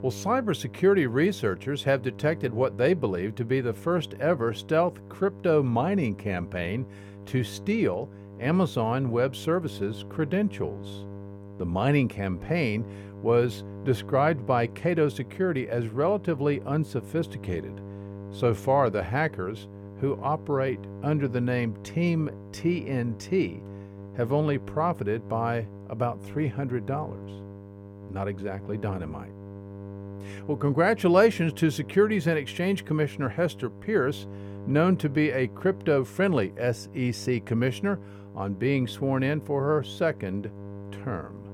Well, cybersecurity researchers have detected what they believe to be the first ever stealth crypto mining campaign. To steal Amazon Web Services credentials. The mining campaign was described by Cato Security as relatively unsophisticated. So far, the hackers who operate under the name Team TNT have only profited by about $300. Not exactly dynamite. Well, congratulations to Securities and Exchange Commissioner Hester Pierce. Known to be a crypto friendly SEC commissioner, on being sworn in for her second term.